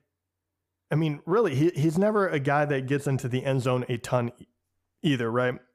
I mean really he, he's never a guy that gets into the end zone a ton e- either right